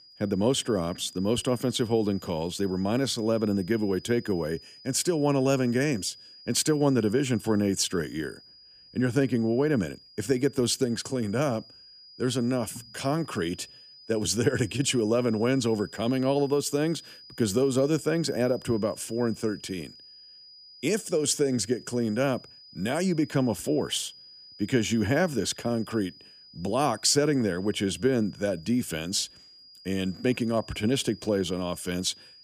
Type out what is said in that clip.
had the most drops, the most offensive holding calls. They were minus 11 in the giveaway takeaway and still won 11 games and still won the division for an eighth straight year. And you're thinking, well, wait a minute. If they get those things cleaned up, there's enough concrete that was there to get you 11 wins overcoming all of those things because those other things add up to about four and 13. If those things get cleaned up, now you become a force because you have this concrete block setting there which has been that defense and making opportunistic plays on offense